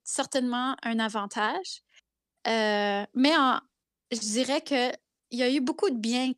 certainement un avantage. Euh, mais en, je dirais qu'il y a eu beaucoup de bien